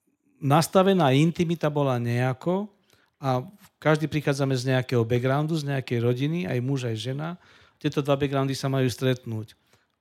nastavená intimita bola nejako, a každý prichádzame z nejakého backgroundu, z nejakej rodiny, aj muž, aj žena tieto dva backgroundy sa majú stretnúť